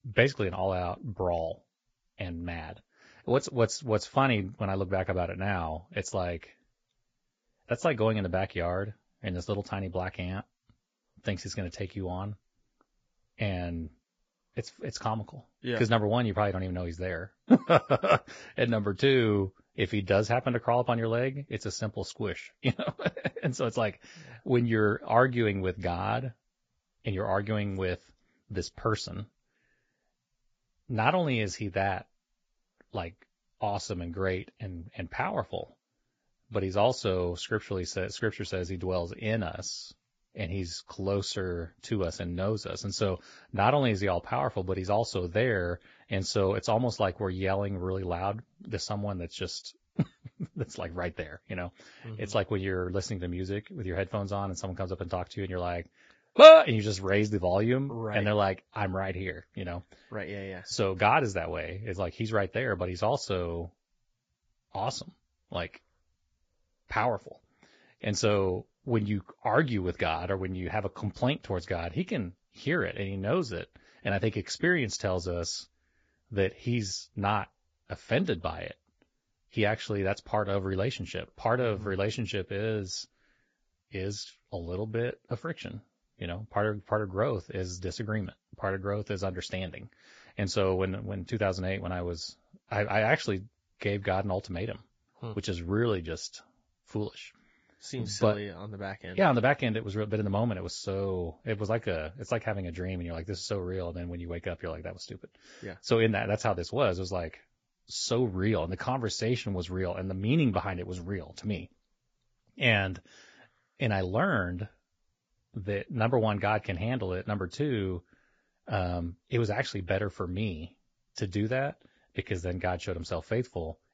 basically an all out brawl and mad. What's what's, what's funny. When I look back about it now, it's like, that's like going in the backyard and this little tiny black ant thinks he's going to take you on and it's, it's comical because yeah. number one you probably don't even know he's there and number two if he does happen to crawl up on your leg it's a simple squish you know and so it's like when you're arguing with God and you're arguing with this person not only is he that like awesome and great and and powerful but he's also scripturally sa- scripture says he dwells in us. And he's closer to us and knows us. And so not only is he all powerful, but he's also there. And so it's almost like we're yelling really loud to someone that's just that's like right there, you know? Mm-hmm. It's like when you're listening to music with your headphones on and someone comes up and talks to you and you're like, but and you just raise the volume. Right. And they're like, I'm right here, you know? Right. Yeah. Yeah. So God is that way. It's like he's right there, but he's also awesome, like powerful. And so when you argue with God or when you have a complaint towards God, He can hear it and He knows it. And I think experience tells us that He's not offended by it. He actually—that's part of relationship. Part of relationship is is a little bit of friction. You know, part of part of growth is disagreement. Part of growth is understanding. And so, when when 2008, when I was, I, I actually gave God an ultimatum, hmm. which is really just foolish. Seems silly but, on the back end. Yeah, on the back end, it was real. But in the moment, it was so, it was like a, it's like having a dream and you're like, this is so real. And then when you wake up, you're like, that was stupid. Yeah. So, in that, that's how this was. It was like so real. And the conversation was real and the meaning behind it was real to me. And, and I learned that number one, God can handle it. Number two, um, it was actually better for me to do that because then God showed himself faithful